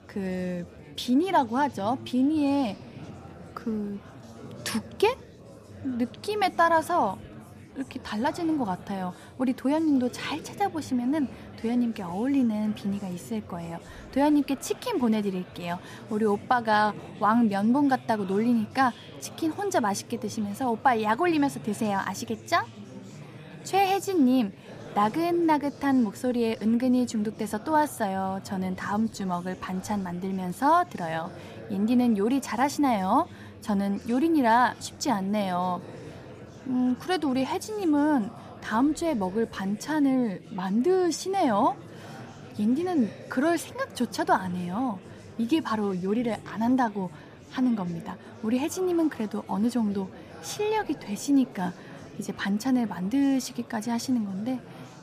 그, 비니라고 하죠? 비니의 그 두께? 느낌에 따라서 이렇게 달라지는 것 같아요. 우리 도현님도 잘 찾아보시면은 도현님께 어울리는 비니가 있을 거예요. 도현님께 치킨 보내드릴게요. 우리 오빠가 왕 면봉 같다고 놀리니까 치킨 혼자 맛있게 드시면서 오빠 약 올리면서 드세요. 아시겠죠? 최혜진님, 나긋나긋한 목소리에 은근히 중독돼서 또 왔어요. 저는 다음 주 먹을 반찬 만들면서 들어요. 옌디는 요리 잘하시나요? 저는 요리니라 쉽지 않네요. 음, 그래도 우리 혜진님은 다음 주에 먹을 반찬을 만드시네요? 옌디는 그럴 생각조차도 안 해요. 이게 바로 요리를 안 한다고 하는 겁니다. 우리 혜진님은 그래도 어느 정도 실력이 되시니까 이제 반찬을 만드시기까지 하시는 건데,